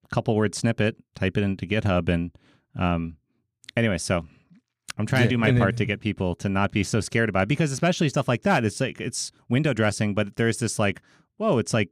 couple word snippet type it into github and um anyway so I'm trying yeah, to do my part it, to get people to not be so scared about it. Because especially stuff like that, it's like it's window dressing, but there's this like, whoa, it's